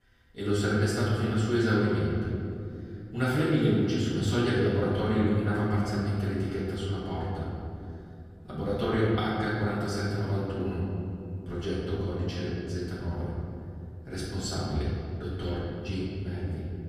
e lo sarebbe stato fino al suo esaurimento. Una flebile luce sulla soglia del laboratorio illuminava parzialmente l'etichetta sulla porta. Laboratorio H4791, progetto codice Z9. Responsabile dottor G. Melvin.